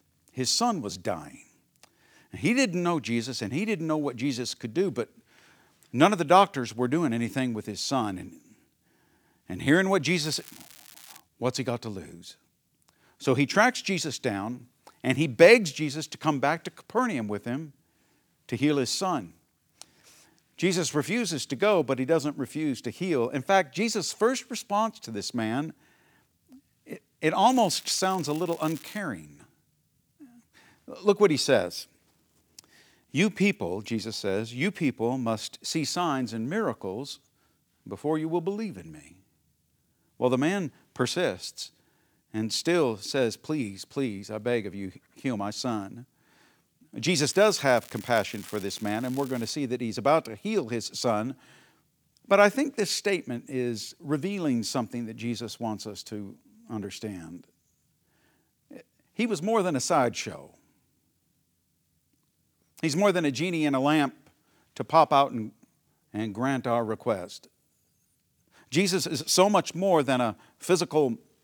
his son was dying he didn't know jesus and he didn't know what jesus could do but none of the doctors were doing anything with his son and, and hearing what jesus What's he got to lose? So he tracks Jesus down and he begs Jesus to come back to Capernaum with him to heal his son. Jesus refuses to go, but he doesn't refuse to heal. In fact, Jesus' first response to this man, it, it almost sounds a little uncaring. Look what he says You people, Jesus says, you people must see signs and miracles before you will believe in me. Well, the man. Persists and still says, Please, please, I beg of you, heal my son. Jesus does have compassion for this man, and we're going to see that he's about to heal his son. But I think this statement is revealing something that Jesus wants us to understand. He was more than a sideshow, he's more than a genie in a lamp to pop out and, and grant our request. Jesus is so much more than a Physical